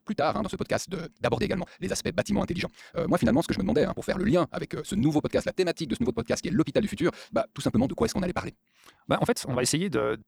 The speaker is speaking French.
plus tard hein, dans ce podcast de d'aborder également les aspects bâtiments intelligents euh, moi finalement ce que je me demandais hein, pour faire le lien avec euh, ce nouveau podcast la thématique de ce nouveau podcast qui est l'hôpital du futur bah tout simplement de quoi est-ce qu'on allait parler ben, en fait, on va essayer de,